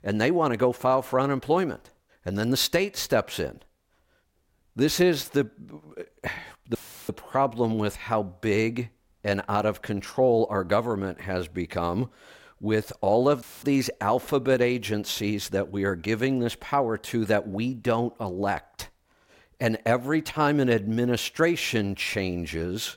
and they want to go file for unemployment and then the state steps in this is the the problem with how big and out of control our government has become with all of these alphabet agencies that we are giving this power to that we don't elect and every time an administration changes